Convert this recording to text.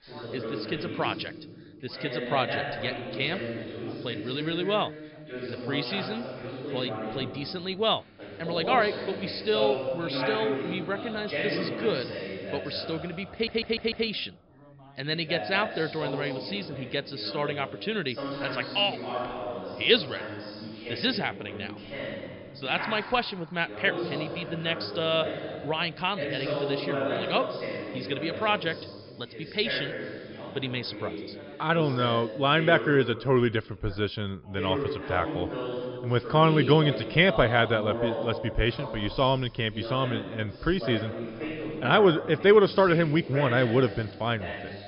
is this kid's a project. This kid's a project. Yet in camp played really, really well. In the preseason, played played decently well. And we're like, all right, but we still we're still we recognize that this is good, but we're still going to be patient. And then he gets out there during the regular season, he gets a starting opportunity that's like, oh, he is ready. This is happening now. So that's my question with Matt perrick Can he be the next uh, Ryan Conley heading into this year? Where we're like, oh, he's going to be a project. Let's be patient, but he may surprise us. I don't know. Linebacker is a totally different position than offensive tackle. And with Conley going into camp, I had that let us be, be patient. But you saw him in camp. You saw him in, in preseason. And I was if they would have started him week one, I would have been fine with it.